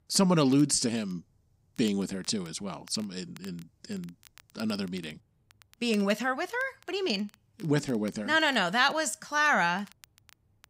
someone alludes to him being with her too as well, some in in, in another meeting. Being with her, with her? What do you mean? With her, with her. No, no, no. That was Clara.